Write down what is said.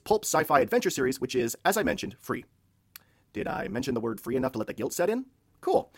pulp sci-fi adventure series which is as I mentioned, free. Did I mention the word free enough to let the guilt set in? Cool.